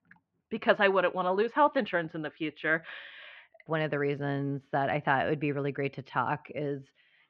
because i wouldn't want to lose health insurance in the future one of the reasons that i thought it would be really great to talk is